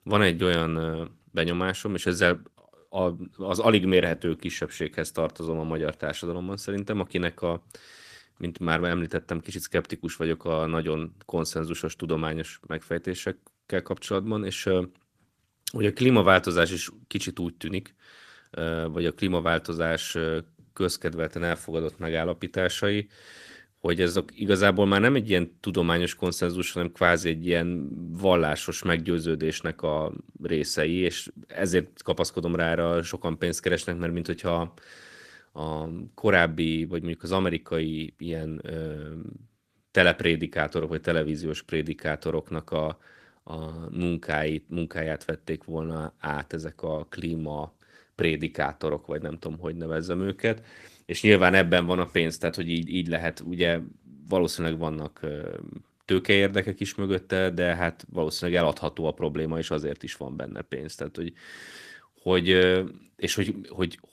van egy olyan benyomásom, és ezzel az alig mérhető kisebbséghez tartozom a magyar társadalomban, szerintem, akinek a mint már említettem, kicsit skeptikus vagyok a nagyon konszenzusos tudományos megfejtésekkel kapcsolatban, és hogy a klímaváltozás is kicsit úgy tűnik, vagy a klímaváltozás közkedvelten elfogadott megállapításai, hogy ez igazából már nem egy ilyen tudományos konszenzus, hanem kvázi egy ilyen vallásos meggyőződésnek a részei, és ezért kapaszkodom rá, sokan pénzt keresnek, mert mintha a korábbi, vagy mondjuk az amerikai ilyen ö, teleprédikátorok, vagy televíziós prédikátoroknak a, a munkáit, munkáját vették volna át, ezek a klíma prédikátorok, vagy nem tudom, hogy nevezzem őket. És nyilván ebben van a pénz, tehát, hogy így, így lehet, ugye valószínűleg vannak tőkeérdekek is mögötte, de hát valószínűleg eladható a probléma, és azért is van benne pénz. Tehát, hogy... hogy ö, és hogy, hogy